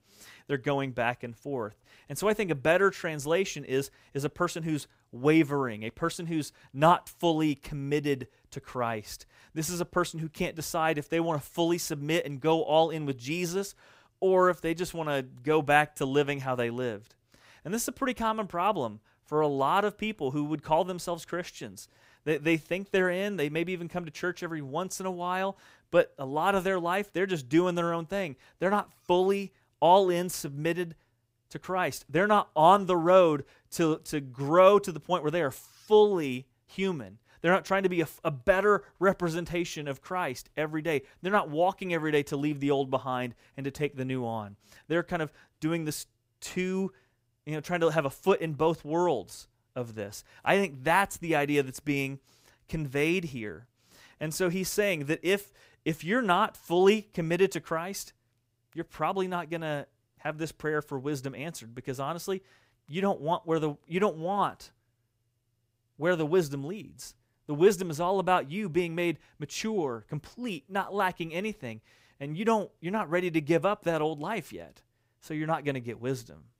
they're going back and forth and so i think a better translation is is a person who's wavering a person who's not fully committed to christ this is a person who can't decide if they want to fully submit and go all in with jesus or if they just want to go back to living how they lived and this is a pretty common problem for a lot of people who would call themselves Christians, they, they think they're in, they maybe even come to church every once in a while, but a lot of their life, they're just doing their own thing. They're not fully all in submitted to Christ. They're not on the road to, to grow to the point where they are fully human. They're not trying to be a, f- a better representation of Christ every day. They're not walking every day to leave the old behind and to take the new on. They're kind of doing this too you know trying to have a foot in both worlds of this i think that's the idea that's being conveyed here and so he's saying that if if you're not fully committed to christ you're probably not going to have this prayer for wisdom answered because honestly you don't want where the you don't want where the wisdom leads the wisdom is all about you being made mature complete not lacking anything and you don't you're not ready to give up that old life yet so you're not going to get wisdom